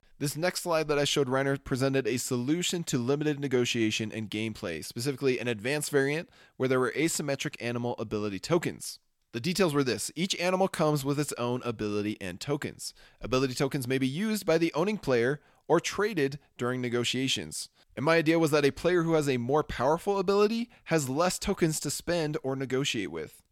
this next slide that i showed reiner presented a solution to limited negotiation and gameplay specifically an advanced variant where there were asymmetric animal ability tokens the details were this each animal comes with its own ability and tokens. Ability tokens may be used by the owning player or traded during negotiations. And my idea was that a player who has a more powerful ability has less tokens to spend or negotiate with.